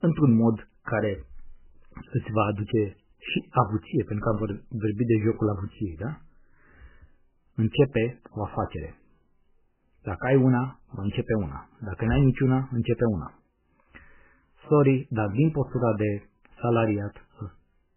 într-un mod care îți va aduce și avuție, pentru că am vorbit de jocul avuției, da? Începe o afacere. Dacă ai una, mai începe una. Dacă n-ai niciuna, începe una. Sorry, dar din postura de salariat,